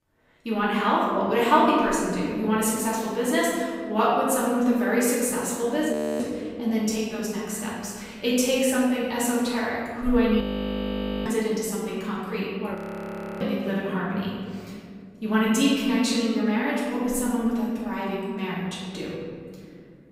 You want health, what would a healthy person do? You want a successful business, what would someone with a very successful business And then take those next steps. It takes something esoteric, who do I need turns it into something concrete, what do And they live in harmony. You want a deep connection in your marriage, what would someone with a thriving marriage do?